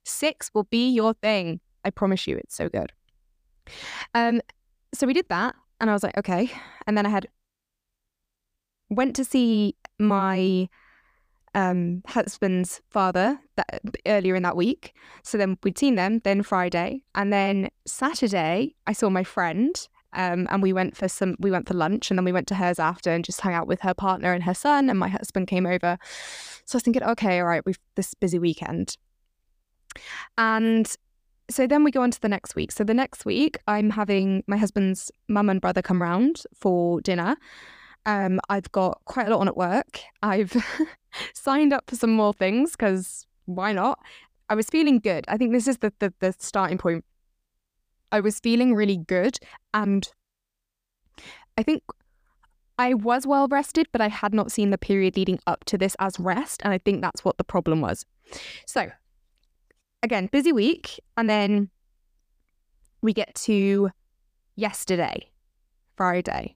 Six will be your thing. I promise you it's so good. Um so we did that, and I was like, okay. And then I had went to see my um husband's father that earlier in that week. So then we'd seen them, then Friday, and then Saturday, I saw my friend, um, and we went for some we went for lunch, and then we went to hers after and just hung out with her partner and her son, and my husband came over. So I was thinking, okay, all right, we've this busy weekend. And so then we go on to the next week. So the next week I'm having my husband's mum and brother come round for dinner. Um, I've got quite a lot on at work. I've signed up for some more things, because why not? I was feeling good. I think this is the, the the starting point. I was feeling really good, and I think I was well rested, but I had not seen the period leading up to this as rest, and I think that's what the problem was. So again busy week and then we get to yesterday friday